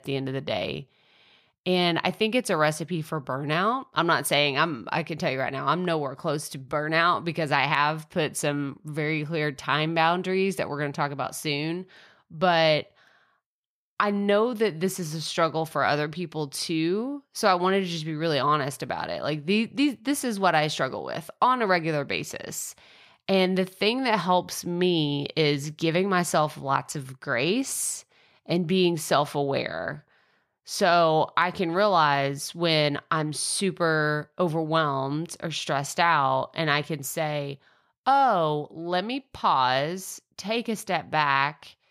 the end of the day. And I think it's a recipe for burnout. I'm not saying I'm I can tell you right now, I'm nowhere close to burnout because I have put some very clear time boundaries that we're gonna talk about soon. But I know that this is a struggle for other people too. So I wanted to just be really honest about it. Like these the, this is what I struggle with on a regular basis. And the thing that helps me is giving myself lots of grace and being self aware so i can realize when i'm super overwhelmed or stressed out and i can say oh let me pause take a step back